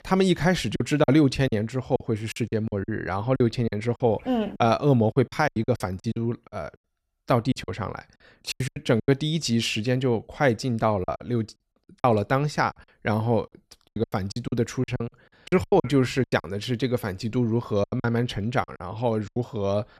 他们一开始就知道六千年之后会是世界末日，然后六千年之后，嗯、呃，恶魔会派一个反基督呃到地球上来。其实整个第一集时间就快进到了六，到了当下，然后这个反基督的出生。之后就是讲的是这个反基督如何慢慢成长，然后如何